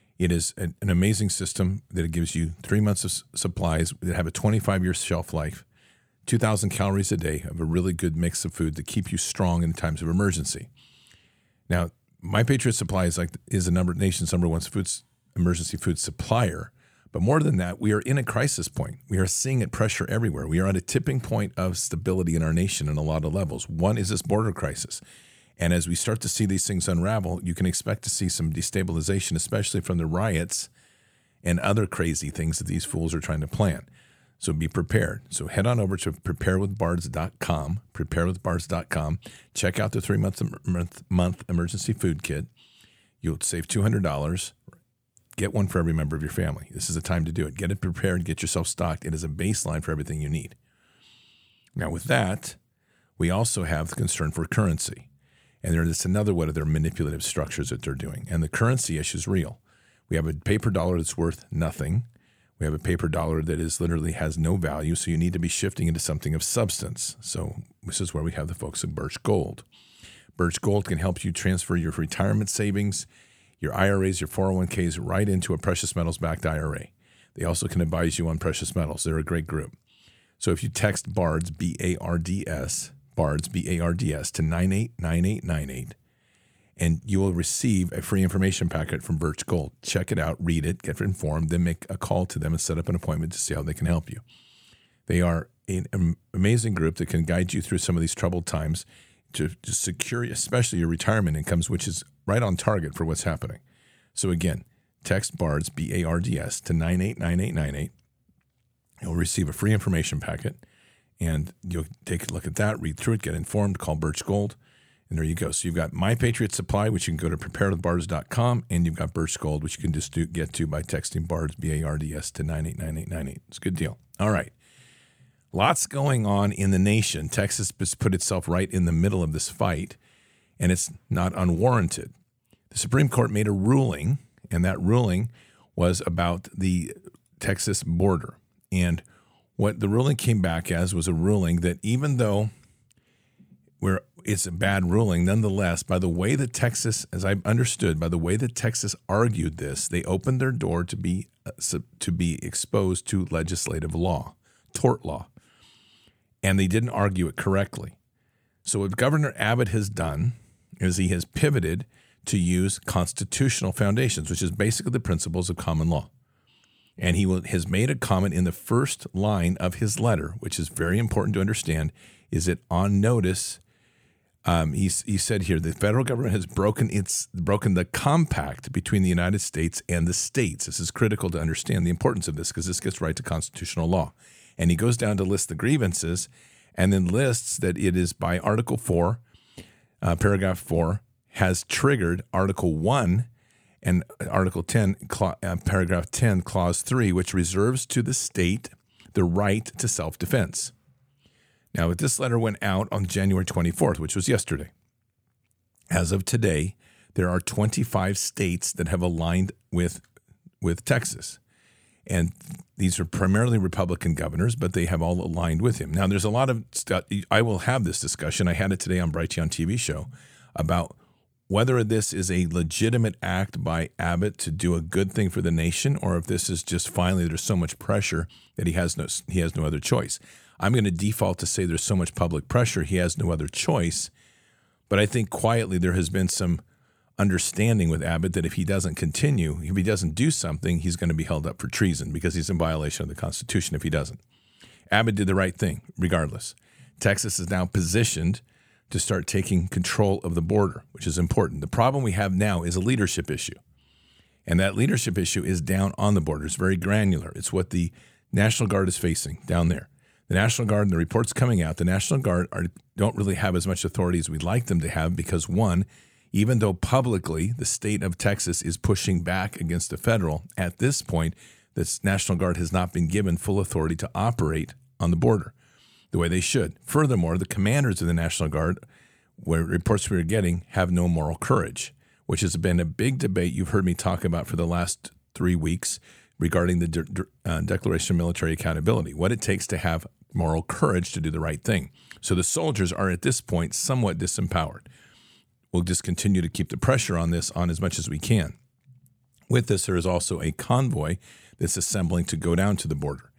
It is an, an amazing system that it gives you three months of supplies that have a 25 year shelf life, 2,000 calories a day of a really good mix of food to keep you strong in times of emergency. Now, My Patriot Supply is, like, is the number, nation's number one food, emergency food supplier. But more than that, we are in a crisis point. We are seeing it pressure everywhere. We are at a tipping point of stability in our nation on a lot of levels. One is this border crisis. And as we start to see these things unravel, you can expect to see some destabilization, especially from the riots and other crazy things that these fools are trying to plan. So be prepared. So head on over to preparewithbards.com. Preparewithbards.com. Check out the three month, month, month emergency food kit. You'll save $200. Get one for every member of your family. This is the time to do it. Get it prepared, get yourself stocked. It is a baseline for everything you need. Now with that, we also have the concern for currency. And there is another one of their manipulative structures that they're doing. And the currency issue is real. We have a paper dollar that's worth nothing. We have a paper dollar that is literally has no value. So you need to be shifting into something of substance. So this is where we have the folks at Birch Gold. Birch Gold can help you transfer your retirement savings your IRAs, your 401ks, right into a precious metals backed IRA. They also can advise you on precious metals. They're a great group. So if you text BARDS, B A R D S, BARDS, B A R D S to 989898, and you will receive a free information packet from Birch Gold. Check it out, read it, get informed, then make a call to them and set up an appointment to see how they can help you. They are an amazing group that can guide you through some of these troubled times. To, to secure, especially your retirement incomes, which is right on target for what's happening. So, again, text BARDS, B A R D S, to 989898. You'll receive a free information packet and you'll take a look at that, read through it, get informed, call Birch Gold. And there you go. So, you've got My Patriot Supply, which you can go to preparewithBARDS.com, and you've got Birch Gold, which you can just do, get to by texting BARDS, B A R D S, to 989898. It's a good deal. All right lots going on in the nation. texas has put itself right in the middle of this fight, and it's not unwarranted. the supreme court made a ruling, and that ruling was about the texas border. and what the ruling came back as was a ruling that even though we're, it's a bad ruling, nonetheless, by the way that texas, as i understood, by the way that texas argued this, they opened their door to be, uh, to be exposed to legislative law, tort law, and they didn't argue it correctly. So, what Governor Abbott has done is he has pivoted to use constitutional foundations, which is basically the principles of common law. And he has made a comment in the first line of his letter, which is very important to understand, is that on notice, um, he, he said here, the federal government has broken its broken the compact between the United States and the states. This is critical to understand the importance of this because this gets right to constitutional law and he goes down to list the grievances and then lists that it is by article four uh, paragraph four has triggered article one and article ten clause, uh, paragraph ten clause three which reserves to the state the right to self-defense now this letter went out on january 24th which was yesterday as of today there are 25 states that have aligned with, with texas and these are primarily republican governors, but they have all aligned with him. now, there's a lot of stuff, i will have this discussion, i had it today on brighton tv show, about whether this is a legitimate act by abbott to do a good thing for the nation, or if this is just finally there's so much pressure that he has no he has no other choice. i'm going to default to say there's so much public pressure, he has no other choice. but i think quietly there has been some. Understanding with Abbott that if he doesn't continue, if he doesn't do something, he's going to be held up for treason because he's in violation of the Constitution. If he doesn't, Abbott did the right thing regardless. Texas is now positioned to start taking control of the border, which is important. The problem we have now is a leadership issue. And that leadership issue is down on the border, it's very granular. It's what the National Guard is facing down there. The National Guard and the reports coming out, the National Guard are, don't really have as much authority as we'd like them to have because, one, even though publicly the state of texas is pushing back against the federal at this point the national guard has not been given full authority to operate on the border the way they should furthermore the commanders of the national guard where reports we are getting have no moral courage which has been a big debate you've heard me talk about for the last three weeks regarding the De- De- declaration of military accountability what it takes to have moral courage to do the right thing so the soldiers are at this point somewhat disempowered We'll just continue to keep the pressure on this on as much as we can. With this, there is also a convoy that's assembling to go down to the border.